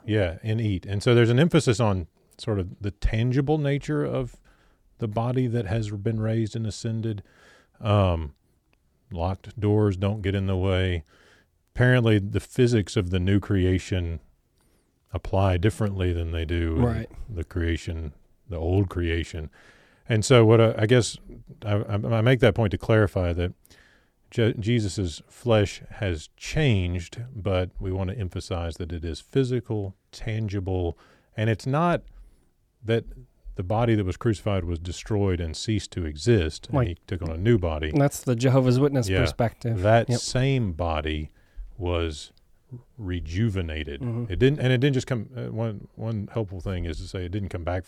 yeah and eat and so there's an emphasis on sort of the tangible nature of the body that has been raised and ascended. Um, locked doors don't get in the way. Apparently, the physics of the new creation apply differently than they do in right. the creation, the old creation. And so, what uh, I guess I, I make that point to clarify that Je- Jesus' flesh has changed, but we want to emphasize that it is physical, tangible, and it's not that the body that was crucified was destroyed and ceased to exist. And like, he took on a new body. And that's the Jehovah's Witness yeah, perspective. That yep. same body was rejuvenated mm-hmm. it didn't and it didn't just come uh, one one helpful thing is to say it didn't come back